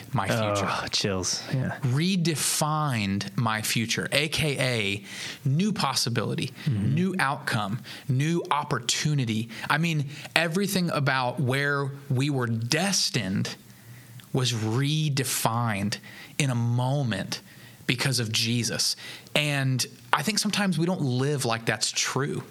my future." Oh, chills. Yeah, redefined my future, aka new possibility, mm-hmm. new outcome new opportunity. I mean, everything about where we were destined was redefined in a moment because of Jesus. And I think sometimes we don't live like that's true.